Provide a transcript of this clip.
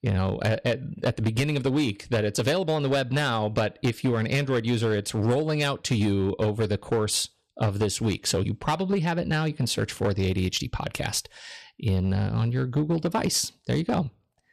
you know, at, at the beginning of the week that it's available on the web now, but if you are an Android user, it's rolling out to you over the course of this week. So you probably have it now. You can search for the ADHD Podcast in, uh, on your Google device. There you go.